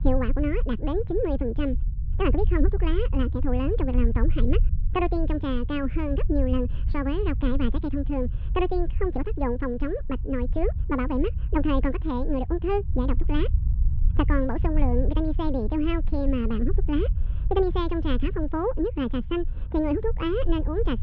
hiệu quả của nó đạt đến 90%. Các bạn có biết không, hút thuốc lá là kẻ thù lớn trong việc làm tổn hại mắt. Cao đầu tiên trong trà cao hơn gấp nhiều lần so với rau cải và trái cây thông thường. Cao đầu tiên không chỉ có tác dụng phòng chống bạch nội chướng và bảo vệ mắt, đồng thời còn có thể người được ung thư, giải độc thuốc lá, chà còn bổ sung lượng vitamin C bị tiêu hao khi mà bạn hút thuốc lá. Vitamin C trong trà khá phong phú, nhất là trà xanh. Thì người hút thuốc lá nên uống trà